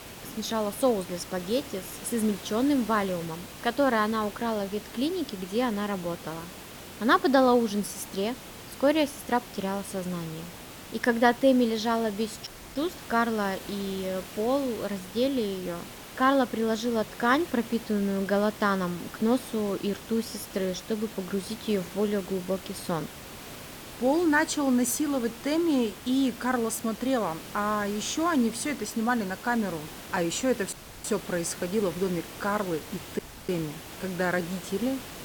смешала соус для спагетти с измельченным валиумом, который она украла в ветклинике, где она работала. Она подала ужин сестре, вскоре сестра потеряла сознание. И когда Тэмми лежала без чувств, Карла и Пол раздели ее. Карла приложила ткань, пропитанную галатаном, к носу и рту сестры, чтобы погрузить ее в более глубокий сон. Пол начал насиловать Тэмми, и Карла смотрела. А еще они все это снимали на камеру. А еще это все происходило в доме Карлы и Тэмми, когда родители